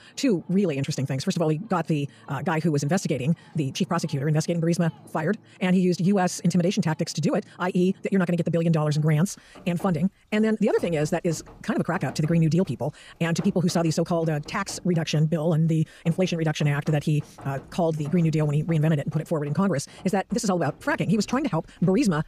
two really interesting things. First of all, he got the uh, guy who was investigating, the chief prosecutor investigating Burisma. Fired, and he used U.S. intimidation tactics to do it, i.e., that you're not going to get the billion dollars in grants and funding. And then the other thing is that is kind of a crack up to the Green New Deal people and to people who saw the so called uh, tax reduction bill and the Inflation Reduction Act that he. Uh, called the Green New Deal when he reinvented it and put it forward in Congress is that this is all about fracking. He was trying to help Burisma